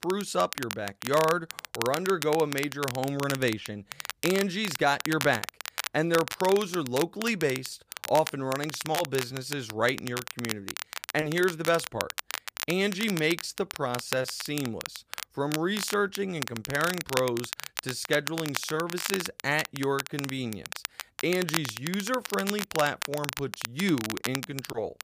up your backyard or undergo a major home renovation, Angie's got your back. And their pros are locally based, often running small businesses right in your community. And here's the best part Angie makes the process seamless. From researching and comparing pros to scheduling services at your convenience, Angie's user friendly platform puts you in control.